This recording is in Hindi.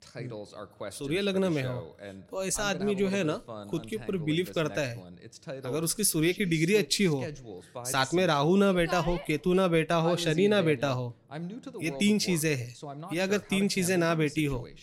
सूर्य लग्न में हो तो ऐसा आदमी जो है ना खुद के ऊपर बिलीव करता है अगर उसकी सूर्य की डिग्री अच्छी हो साथ में राहु ना बैठा हो केतु ना बैठा हो शनि ना बैठा हो ये तीन चीज़ें हैं ये अगर तीन चीज़ें ना बैठी हो